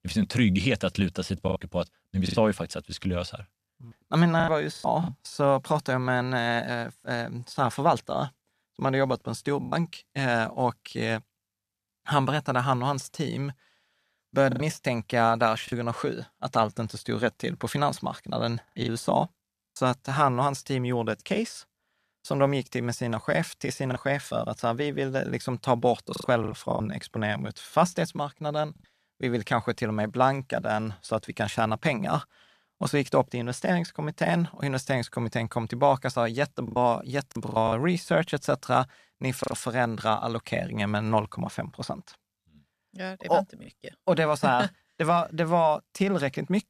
Det finns en trygghet att luta sig tillbaka på att vi sa ju faktiskt att vi skulle göra så här. Men när jag var i USA så pratade jag med en förvaltare som hade jobbat på en storbank och han berättade att han och hans team började misstänka där 2007 att allt inte stod rätt till på finansmarknaden i USA. Så att han och hans team gjorde ett case som de gick till med sina chefer, till sina chefer, att så här, vi vill liksom ta bort oss själva från exponering mot fastighetsmarknaden. Vi vill kanske till och med blanka den så att vi kan tjäna pengar. Och så gick det upp till investeringskommittén och investeringskommittén kom tillbaka och sa jättebra jättebra research etc. Ni får förändra allokeringen med 0,5 procent. Ja, det var och, inte mycket. Och Det var så här, det, var, det var tillräckligt